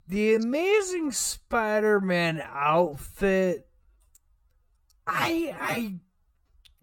the Amazing Spider-Man outfit? I, I,